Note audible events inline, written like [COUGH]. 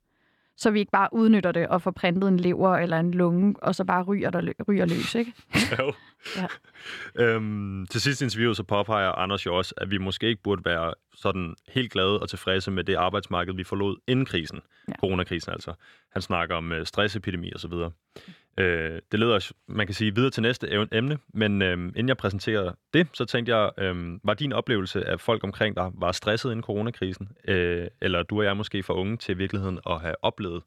så vi ikke bare udnytter det og får printet en lever eller en lunge, og så bare ryger, der ly- ryger løs, ikke? [LAUGHS] ja. [LAUGHS] ja. [LAUGHS] øhm, til sidst interviewet så påpeger jeg Anders jo også, at vi måske ikke burde være sådan helt glade og tilfredse med det arbejdsmarked, vi forlod inden krisen, corona ja. coronakrisen altså. Han snakker om uh, stressepidemi og så videre. Okay. Det leder os, man kan sige videre til næste emne, men øhm, inden jeg præsenterer det, så tænkte jeg, øhm, var din oplevelse, af folk omkring dig var stresset inden coronakrisen, øh, eller du og jeg er måske for unge til virkeligheden at have oplevet